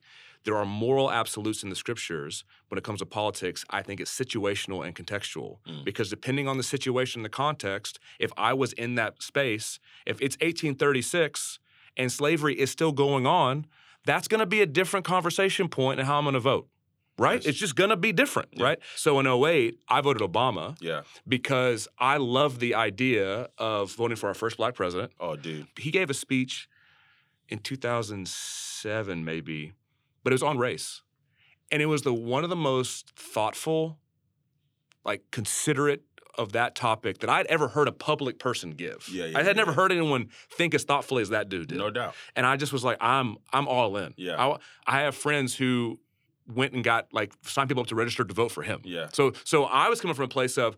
there are moral absolutes in the scriptures but when it comes to politics. I think it's situational and contextual. Mm. Because depending on the situation and the context, if I was in that space, if it's 1836 and slavery is still going on, that's going to be a different conversation point in how I'm going to vote. Right, That's, it's just gonna be different, yeah. right? So in 08, I voted Obama, yeah, because I love the idea of voting for our first black president. Oh, dude, he gave a speech in 2007, maybe, but it was on race, and it was the one of the most thoughtful, like considerate of that topic that I'd ever heard a public person give. Yeah, yeah I had yeah. never heard anyone think as thoughtfully as that dude did. No doubt. And I just was like, I'm, I'm all in. Yeah, I, I have friends who went and got like signed people up to register to vote for him. Yeah. So so I was coming from a place of,